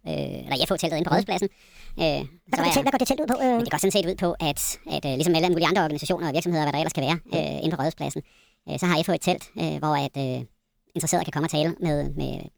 eller FH-teltet eller i inde på Rådhuspladsen mm. Æ, hvad går, var det tæt, jeg... hvad går det telt ud på? Men det går sådan set ud på, at, at, at ligesom alle mulige andre organisationer og virksomheder og hvad der ellers kan være mm. øh, inde på rådhuspladsen, øh, så har FH et telt, øh, hvor at øh, interesserede kan komme og tale med, med